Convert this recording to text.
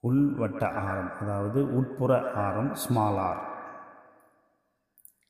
உள்வட்ட ஆரம் அதாவது உட்புற ஆரம் ஸ்மால் ஆர்